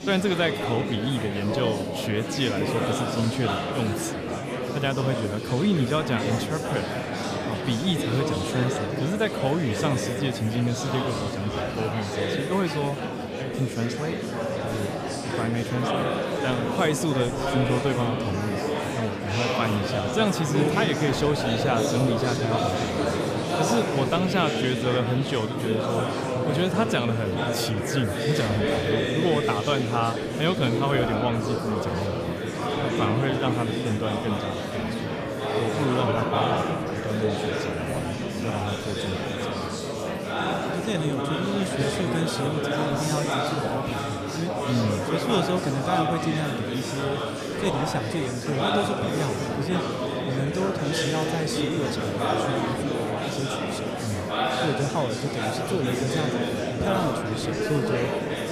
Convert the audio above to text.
虽然这个在口笔译的研究学界来说不是精确的用词啦，大家都会觉得口译你就要讲 interpret 啊、呃，笔译才会讲 translate。可是，在口语上实际的情境跟世界各国讲者沟通的时候，其实都会说，I can translate，或是。If I may translate，这样快速地寻求对方的同意，让我赶快翻一下。这样其实他也可以休息一下，整理一下他要回答的、啊。可是我当下抉择了很久，就觉得说，我觉得他讲的很起劲，他讲的很投入。如果我打断他，很有可能他会有点忘记自己讲到哪里，那反而会让他的片段更加的破碎。所以我不如让他好好的把一段论述讲完，我再帮他做重点的摘要。我觉得这也很有趣，这就是学术跟实务之间一定要一直做很多平衡，因为嗯，学术的时候可能当然会尽量给一些最理想、最严苛，那都是必要的。可是我们都同时要在实务的场合去做一些取舍，嗯，所以我觉得浩尔就等于是做了一个这样子很漂亮的取舍，所以就